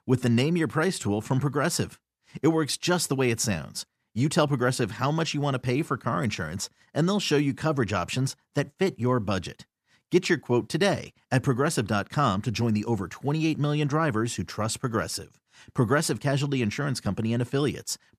with the Name Your Price tool from Progressive. It works just the way it sounds. You tell Progressive how much you want to pay for car insurance, and they'll show you coverage options that fit your budget. Get your quote today at progressive.com to join the over 28 million drivers who trust Progressive. Progressive Casualty Insurance Company and Affiliates.